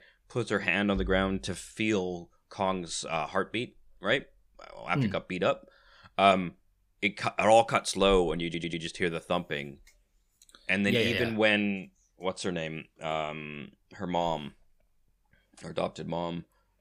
puts her hand on the ground to feel Kong's uh, heartbeat, right? After mm. he got beat up, um, it cu- it all cuts low and you just hear the thumping and then yeah, even yeah, yeah. when what's her name um her mom her adopted mom